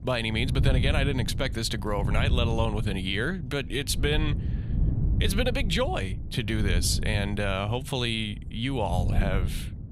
by any means, but then again, I didn't expect this to grow overnight, let alone within a year. But it's been it's been a big joy to do this, and uh, hopefully, you all have